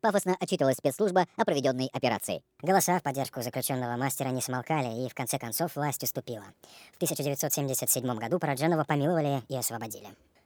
Пафосно отчитывалась спецслужба о проведенной операции. Голоса в поддержку заключенного мастера не смолкали, и в конце концов власть уступила. В 1977 году Параджанова помиловали и освободили.